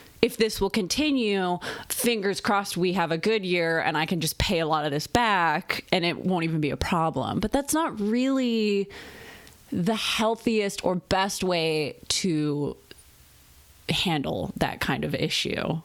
if this will continue. Fingers crossed, we have a good year, and I can just pay a lot of this back and it won't even be a problem. But that's not really the healthiest or best way to handle that kind of issue.